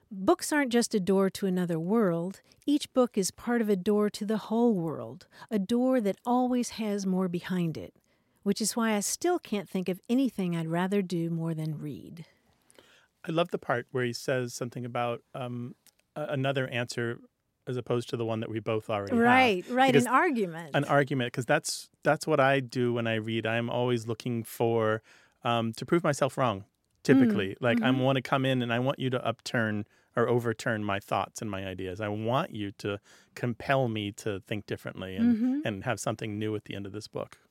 Books aren't just a door to another world. Each book is part of a door to the whole world, a door that always has more behind it, which is why I still can't think of anything I'd rather do more than read. I love the part where he says something about um, another answer as opposed to the one that we both already right have. right because an argument an argument because that's that's what i do when i read i'm always looking for um to prove myself wrong typically mm-hmm. like mm-hmm. i'm want to come in and i want you to upturn or overturn my thoughts and my ideas i want you to compel me to think differently and, mm-hmm. and have something new at the end of this book